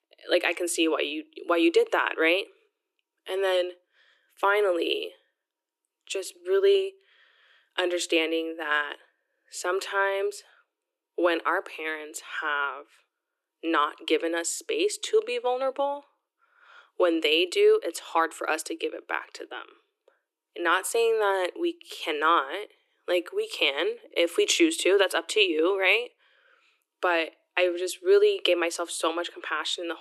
like I can see why you why you did that, right? And then finally just really understanding that sometimes when our parents have not given us space to be vulnerable when they do it's hard for us to give it back to them I'm not saying that we cannot like we can if we choose to that's up to you right but i just really gave myself so much compassion in the